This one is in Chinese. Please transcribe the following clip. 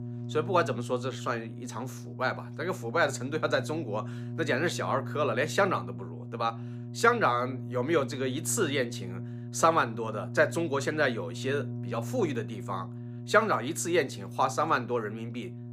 。所以不管怎么说，这算一场腐败吧？这个腐败的程度要在中国，那简直是小儿科了，连乡长都不如，对吧？乡长有没有这个一次宴请三万多的？在中国现在有一些比较富裕的地方，乡长一次宴请花三万多人民币